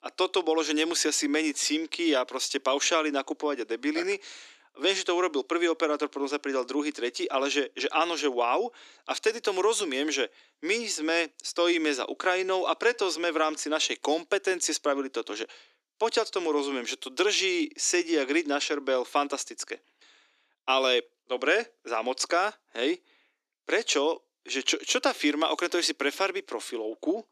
a toto bolo, že nemusia si meniť simky a proste paušály nakupovať a debiliny. Tak. Viem, že to urobil prvý operátor, potom sa pridal druhý, tretí, ale že, že áno, že wow. A vtedy tomu rozumiem, že my sme stojíme za Ukrajinou a preto sme v rámci našej kompetencie spravili toto, že poďať tomu rozumiem, že to drží, sedí a grid na šerbel, fantastické. Ale dobre, zámocká, hej, prečo, že čo, čo, tá firma, okrem toho, že si prefarbí profilovku,